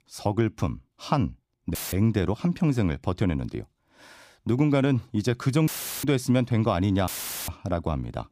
서글픔, 한, 냉대로 한평생을 버텨냈는데요. 누군가는 이제 그 정도 했으면 된거 아니냐라고 합니다.